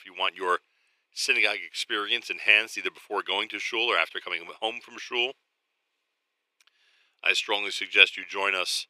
you want your synagogue experience enhanced either before going to Shul or after coming home from Shul, I strongly suggest you join us.